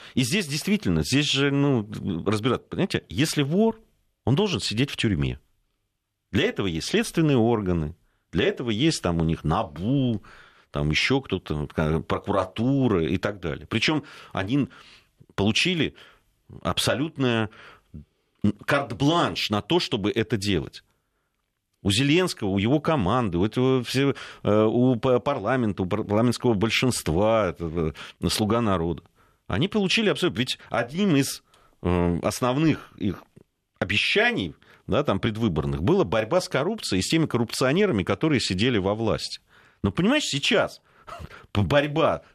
И здесь действительно, здесь же, ну, разбираться, понимаете, если вор он должен сидеть в тюрьме. Для этого есть следственные органы, для этого есть там у них Набу, там еще кто-то, прокуратура и так далее. Причем они получили абсолютно карт-бланш на то, чтобы это делать. У Зеленского, у его команды, у, этого все, у парламента, у парламентского большинства, это слуга народа. Они получили абсолютно... Ведь одним из основных их обещаний да, там, предвыборных была борьба с коррупцией и с теми коррупционерами, которые сидели во власти. Но, понимаешь, сейчас борьба